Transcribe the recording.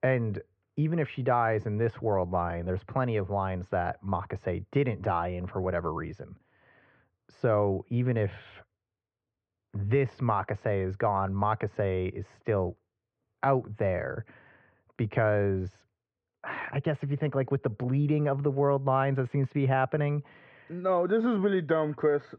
And even if she dies in this world line, there's plenty of lines that Makase didn't die in for whatever reason. So even if this Makase is gone, Makase is still out there because. I guess if you think like with the bleeding of the world lines that seems to be happening. No, this is really dumb, Chris.